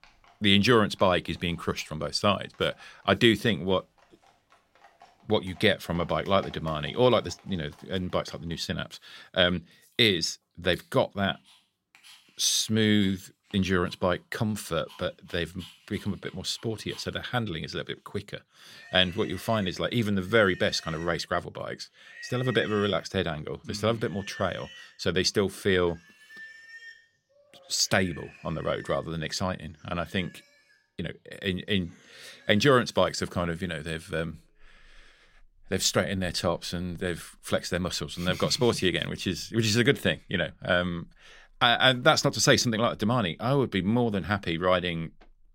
the endurance bike is being crushed from both sides but i do think what what you get from a bike like the damani or like this you know and bikes like the new synapse um is they've got that smooth endurance bike comfort but they've become a bit more sportier so the handling is a little bit quicker and what you'll find is like even the very best kind of race gravel bikes still have a bit of a relaxed head angle they still mm-hmm. have a bit more trail so they still feel stable on the road rather than exciting and I think you know in, in endurance bikes have kind of you know they've um, they've straightened their tops and they've flexed their muscles and they've got sporty again which is which is a good thing you know Um and that's not to say something like a Damani I would be more than happy riding